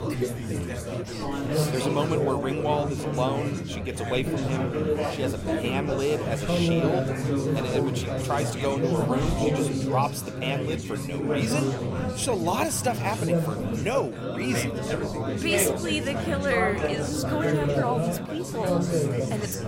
There's a moment where Ringwald is alone. She gets away from him. She has a pan lid as a shield, and it, when she tries to go into a room, she just drops the pan lid for no reason. There's just a lot of stuff happening for no reason. basically, the killer is just going after all these people, and it's